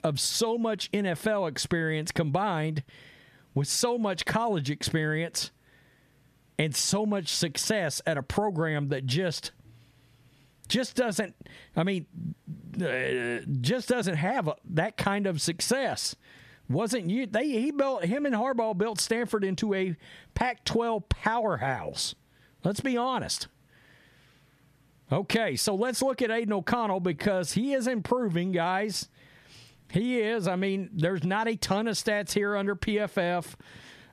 of so much NFL experience combined with so much college experience. And so much success at a program that just, just doesn't. I mean, uh, just doesn't have a, that kind of success. Wasn't you? They he built him and Harbaugh built Stanford into a Pac-12 powerhouse. Let's be honest. Okay, so let's look at Aiden O'Connell because he is improving, guys. He is. I mean, there's not a ton of stats here under PFF.